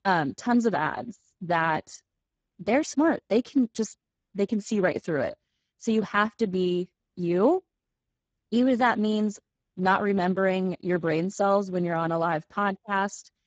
Um, tons of ads that they're smart. They can just, they can see right through it. So you have to be you. Even if that means not remembering your brain cells when you're on a live podcast,